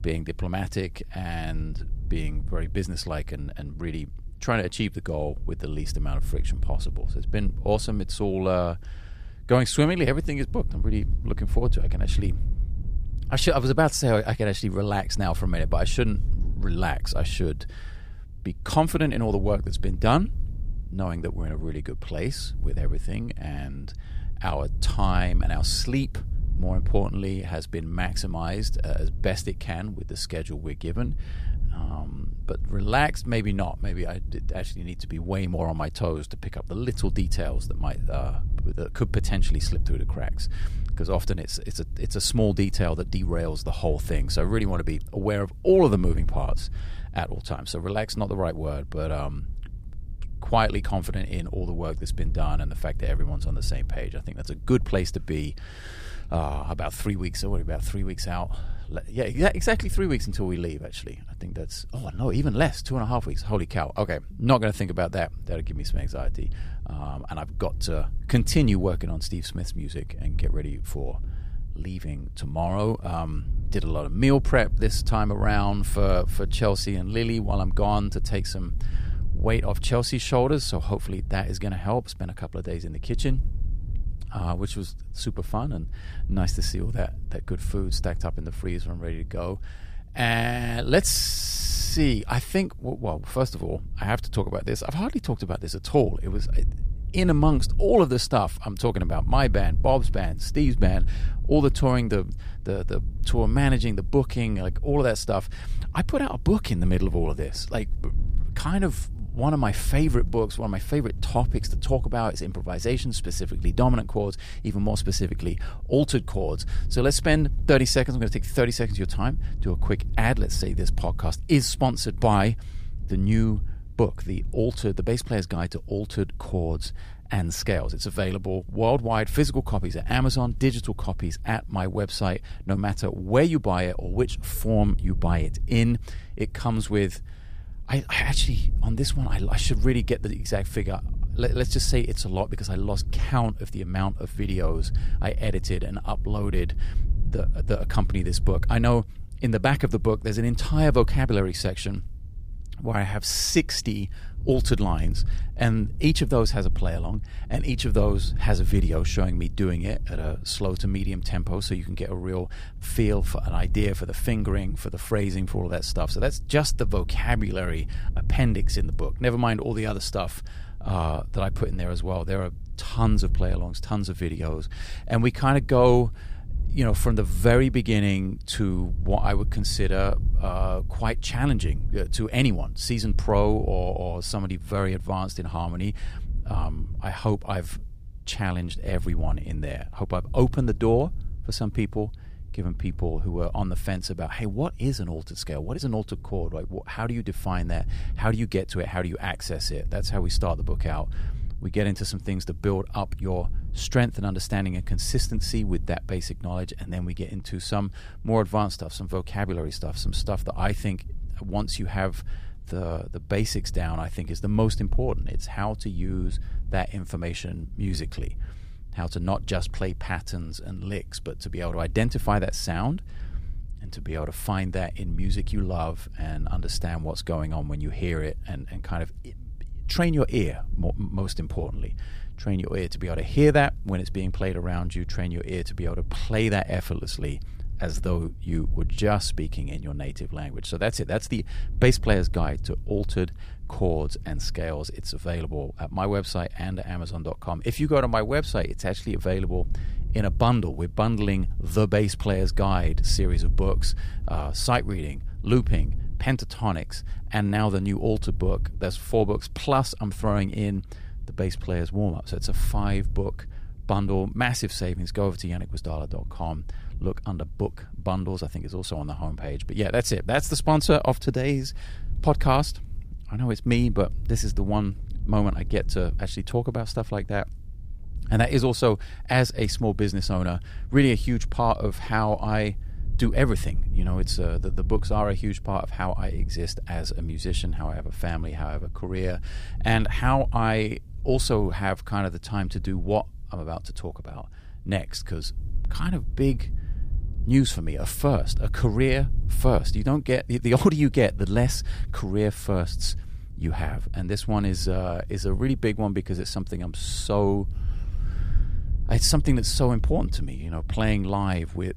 Being diplomatic and being very businesslike and, and really trying to achieve the goal with the least amount of friction possible. So it's been awesome. It's all uh, going swimmingly. Everything is booked. I'm really looking forward to it. I can actually, I, should, I was about to say I can actually relax now for a minute, but I shouldn't relax. I should be confident in all the work that's been done, knowing that we're in a really good place with everything and our time and our sleep more importantly has been maximized as best it can with the schedule we're given um, but relaxed maybe not maybe i actually need to be way more on my toes to pick up the little details that might uh that could potentially slip through the cracks because often it's it's a, it's a small detail that derails the whole thing so i really want to be aware of all of the moving parts at all times so relaxed not the right word but um Quietly confident in all the work that's been done and the fact that everyone's on the same page. I think that's a good place to be. Uh, about three weeks, already. About three weeks out. Yeah, exactly three weeks until we leave. Actually, I think that's. Oh no, even less. Two and a half weeks. Holy cow. Okay, not going to think about that. That'll give me some anxiety. Um, and I've got to continue working on Steve Smith's music and get ready for leaving tomorrow. Um, did a lot of meal prep this time around for for Chelsea and Lily while I'm gone to take some. Weight off Chelsea's shoulders, so hopefully that is going to help. Spend a couple of days in the kitchen, uh, which was super fun and nice to see all that that good food stacked up in the freezer and ready to go. And let's see. I think well, first of all, I have to talk about this. I've hardly talked about this at all. It was. It, in amongst all of the stuff i 'm talking about my band bob 's band steve 's band all the touring the the the tour managing the booking like all of that stuff I put out a book in the middle of all of this, like kind of one of my favorite books, one of my favorite topics to talk about is improvisation, specifically dominant chords, even more specifically altered chords so let 's spend thirty seconds i 'm going to take thirty seconds of your time do a quick ad let 's say this podcast is sponsored by the new Book, The Altered, The Bass Player's Guide to Altered Chords and Scales. It's available worldwide, physical copies at Amazon, digital copies at my website, no matter where you buy it or which form you buy it in. It comes with I, I actually on this one I, I should really get the exact figure. Let, let's just say it's a lot because I lost count of the amount of videos I edited and uploaded that that accompany this book. I know in the back of the book there's an entire vocabulary section. Where I have sixty altered lines, and each of those has a play along, and each of those has a video showing me doing it at a slow to medium tempo, so you can get a real feel for an idea for the fingering, for the phrasing, for all that stuff. So that's just the vocabulary appendix in the book. Never mind all the other stuff uh, that I put in there as well. There are tons of play alongs, tons of videos, and we kind of go, you know, from the very beginning to what I would consider. Uh, quite challenging to anyone season pro or, or somebody very advanced in harmony um, i hope i've challenged everyone in there hope i've opened the door for some people given people who were on the fence about hey what is an altered scale what is an altered chord like what, how do you define that how do you get to it how do you access it that's how we start the book out we get into some things to build up your strength and understanding and consistency with that basic knowledge and then we get into some more advanced stuff, some vocabulary stuff, some stuff that I think once you have the the basics down, I think is the most important. It's how to use that information musically. How to not just play patterns and licks, but to be able to identify that sound and to be able to find that in music you love and understand what's going on when you hear it and, and kind of it, Train your ear. Most importantly, train your ear to be able to hear that when it's being played around you. Train your ear to be able to play that effortlessly, as though you were just speaking in your native language. So that's it. That's the bass player's guide to altered chords and scales. It's available at my website and at Amazon.com. If you go to my website, it's actually available in a bundle. We're bundling the bass player's guide series of books, uh, sight reading, looping. Pentatonics and now the new Alter book. There's four books. Plus, I'm throwing in the bass players warm-up. So it's a five book bundle. Massive savings. Go over to Yannickwisdala.com. Look under book bundles. I think it's also on the homepage. But yeah, that's it. That's the sponsor of today's podcast. I know it's me, but this is the one moment I get to actually talk about stuff like that. And that is also as a small business owner, really a huge part of how I do everything you know it's uh the, the books are a huge part of how I exist as a musician how I have a family how I have a career and how I also have kind of the time to do what I'm about to talk about next because kind of big news for me a first a career first you don't get the, the older you get the less career firsts you have and this one is uh is a really big one because it's something I'm so it's something that's so important to me, you know playing live with,